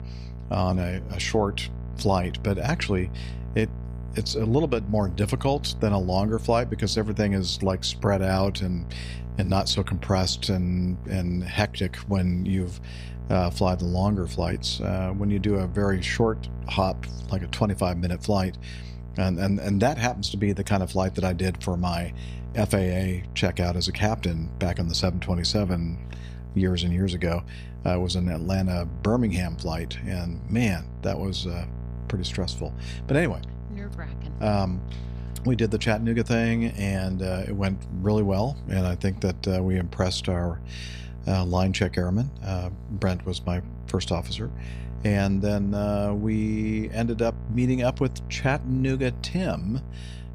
on a, a short flight but actually it's a little bit more difficult than a longer flight because everything is like spread out and and not so compressed and and hectic when you've uh fly the longer flights. Uh, when you do a very short hop, like a twenty five minute flight. And and and that happens to be the kind of flight that I did for my FAA checkout as a captain back on the seven twenty seven years and years ago, uh it was an Atlanta Birmingham flight. And man, that was uh, pretty stressful. But anyway. Nerve wracking. Um, we did the Chattanooga thing and uh, it went really well. And I think that uh, we impressed our uh, line check airmen. Uh, Brent was my first officer. And then uh, we ended up meeting up with Chattanooga Tim,